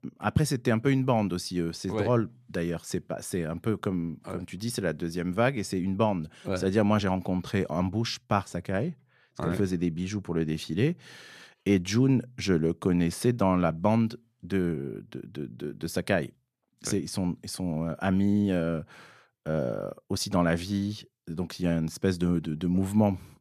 après, c'était un peu une bande aussi. Eux. C'est ouais. drôle, d'ailleurs. C'est, pas, c'est un peu comme, ouais. comme tu dis, c'est la deuxième vague et c'est une bande. Ouais. C'est-à-dire, moi, j'ai rencontré bouche par Sakai. Parce ouais. qu'elle faisait des bijoux pour le défilé. Et June, je le connaissais dans la bande de, de, de, de, de Sakai. C'est, ouais. ils, sont, ils sont amis euh, euh, aussi dans la vie. Donc, il y a une espèce de, de, de mouvement.